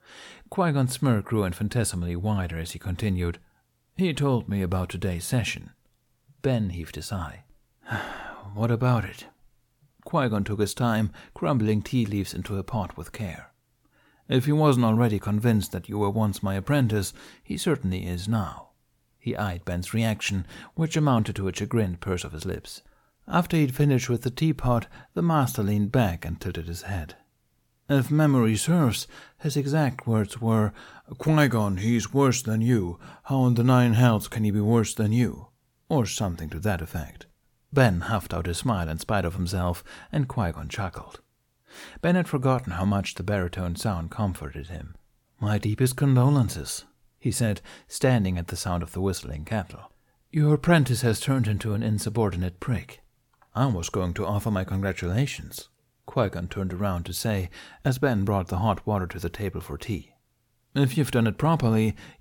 Qui-Gon's smirk grew infinitesimally wider as he continued. "he told me about today's session." ben heaved a sigh. "what about it?" Qui-Gon took his time, crumbling tea leaves into a pot with care. "if he wasn't already convinced that you were once my apprentice, he certainly is now." he eyed ben's reaction, which amounted to a chagrined purse of his lips. After he'd finished with the teapot, the master leaned back and tilted his head. If memory serves, his exact words were Quigon, he's worse than you. How in the nine hells can he be worse than you? Or something to that effect. Ben huffed out a smile in spite of himself, and Quigon chuckled. Ben had forgotten how much the baritone sound comforted him. My deepest condolences, he said, standing at the sound of the whistling kettle. Your apprentice has turned into an insubordinate prick. I was going to offer my congratulations, Quigon turned around to say, as Ben brought the hot water to the table for tea. If you've done it properly,